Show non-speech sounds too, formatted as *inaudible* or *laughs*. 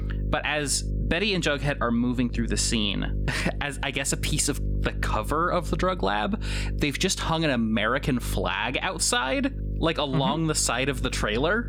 but as Betty and Jughead are moving through the scene, *laughs* as I guess a piece of the cover of the drug lab, they've just hung an American flag outside. Like along mm-hmm. the side of the trailer,